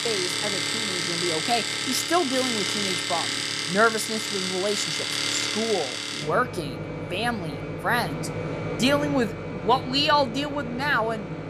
face as a teenager and be okay. He's still dealing with teenage problems, nervousness with relationships, school, working, family, friends, dealing with what we all deal with now. And